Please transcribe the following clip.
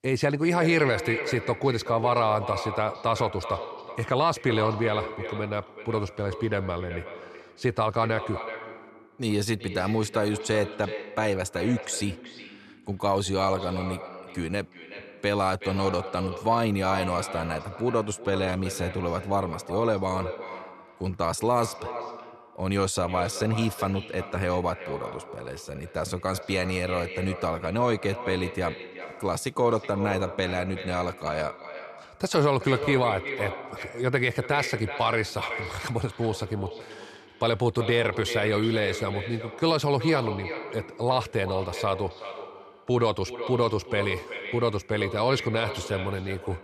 ei siellä niin kuin ihan hirveästi sitten ole kuitenkaan varaa antaa sitä tasotusta. Ehkä laspille on vielä, mutta kun mennään pudotuspeleissä pidemmälle, niin siitä alkaa näkyä. Niin ja sitten pitää muistaa just se, että päivästä yksi, kun kausi on alkanut, niin kyllä ne pelaajat on odottanut vain ja ainoastaan näitä pudotuspelejä, missä he tulevat varmasti olevaan. kun taas LASP on jossain vaiheessa sen hiffannut, että he ovat pudotuspeleissä. Niin tässä on myös pieni ero, että nyt alkaa ne oikeat pelit ja klassikko odottaa näitä pelejä, nyt ne alkaa. Ja tässä olisi ollut kyllä kiva, että, että jotenkin ehkä tässäkin parissa, muussakin, mutta paljon puhuttu derpyssä, ei ole yleisöä, mutta kyllä olisi ollut hienoa, että Lahteen olta saatu pudotus, pudotuspeli Pudotuspeli ja olisiko nähty semmoinen niinku